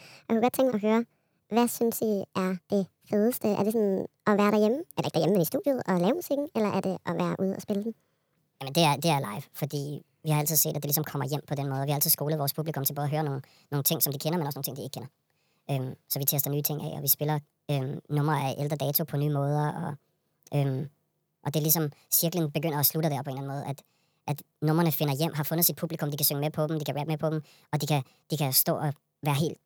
jeg kunne godt tænke mig at høre, hvad synes I er det fedeste? Er det sådan at være derhjemme? Eller ikke derhjemme, men i studiet og lave musikken? Eller er det at være ude og spille den? Jamen, det er, det er live, fordi... Vi har altid set, at det ligesom kommer hjem på den måde, og vi har altid skolet vores publikum til både at høre nogle, nogle ting, som de kender, men også nogle ting, de ikke kender. Øhm, så vi tester nye ting af, og vi spiller øhm, numre af Ældre Dato på nye måder. Og, øhm, og det er ligesom cirklen begynder og slutter der på en eller anden måde, at, at numrene finder hjem, har fundet sit publikum, de kan synge med på dem, de kan rap med på dem, og de kan, de kan stå og være helt